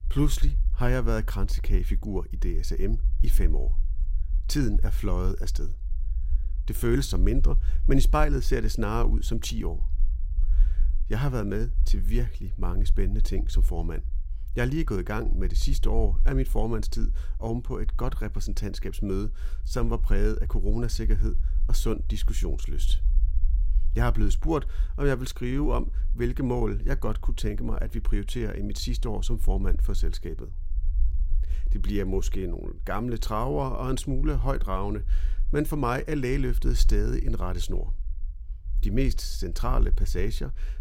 Pludselig har jeg været kransekagefigur i DSM i 5 år. Tiden er fløjet afsted. Det føles som mindre, men i spejlet ser det snarere ud som 10 år. Jeg har været med til virkelig mange spændende ting som formand. Jeg er lige gået i gang med det sidste år af min formandstid oven på et godt repræsentantskabsmøde, som var præget af coronasikkerhed og sund diskussionslyst. Jeg har blevet spurgt, og jeg vil skrive om, hvilke mål jeg godt kunne tænke mig, at vi prioriterer i mit sidste år som formand for selskabet. Det bliver måske nogle gamle traver og en smule højdragende, men for mig er lægeløftet stadig en rette snor. De mest centrale passager